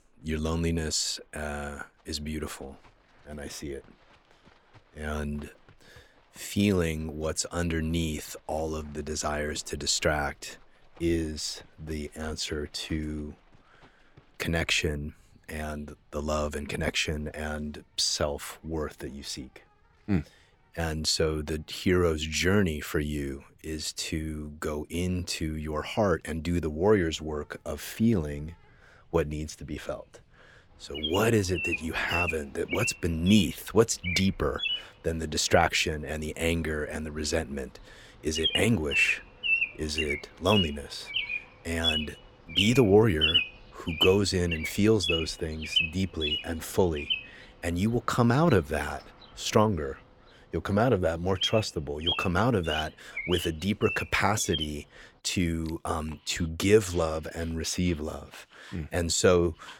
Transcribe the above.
your loneliness uh, is beautiful, and I see it. And feeling what's underneath all of the desires to distract is the answer to connection and the love and connection and self-worth that you seek. Mm. And so the hero's journey for you is to go into your heart and do the warrior's work of feeling what needs to be felt. So what is it that you haven't, that what's beneath, what's deeper than the distraction and the anger and the resentment? Is it anguish? is it loneliness and be the warrior who goes in and feels those things deeply and fully and you will come out of that stronger you'll come out of that more trustable you'll come out of that with a deeper capacity to um, to give love and receive love mm. and so